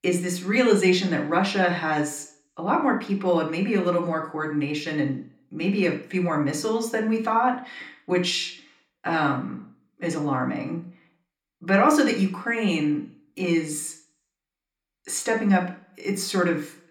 Is this realization that Russia has a lot more people and maybe a little more coordination and maybe a few more missiles than we thought, which um, is alarming? But also that Ukraine is stepping up its sort of